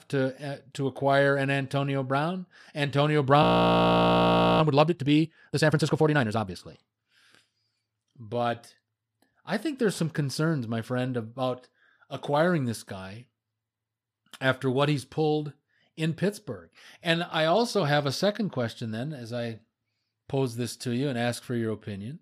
to uh, to acquire an antonio brown antonio brown would love it to be the san francisco 49ers obviously but i think there's some concerns my friend about acquiring this guy after what he's pulled in pittsburgh and i also have a second question then as i pose this to you and ask for your opinion